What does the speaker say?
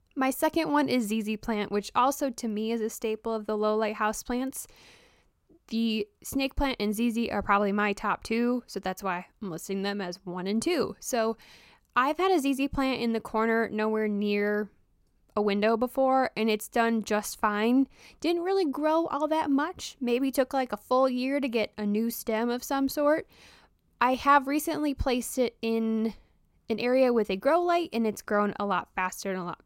My second one is ZZ plant, which also to me is a staple of the low light house plants. The snake plant and ZZ are probably my top two, so that's why I'm listing them as one and two. So I've had a ZZ plant in the corner, nowhere near a window before, and it's done just fine. Didn't really grow all that much. Maybe took like a full year to get a new stem of some sort. I have recently placed it in an area with a grow light, and it's grown a lot faster and a lot